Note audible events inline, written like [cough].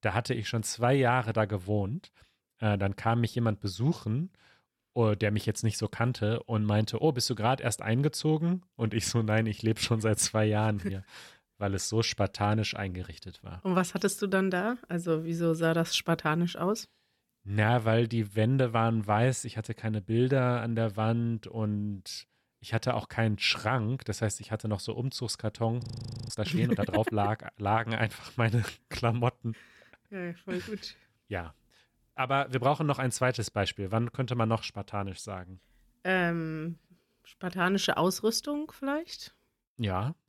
Da hatte ich schon zwei Jahre da gewohnt. Äh, dann kam mich jemand besuchen, oder, der mich jetzt nicht so kannte und meinte, oh, bist du gerade erst eingezogen? Und ich so, nein, ich lebe schon seit zwei Jahren hier, [laughs] weil es so spartanisch eingerichtet war. Und was hattest du dann da? Also wieso sah das spartanisch aus? Na, weil die Wände waren weiß, ich hatte keine Bilder an der Wand und... Ich hatte auch keinen Schrank, das heißt, ich hatte noch so Umzugskartons da stehen und da drauf lag, [laughs] lagen einfach meine Klamotten. Ja, voll gut. Ja. Aber wir brauchen noch ein zweites Beispiel. Wann könnte man noch spartanisch sagen? Ähm, spartanische Ausrüstung vielleicht? Ja.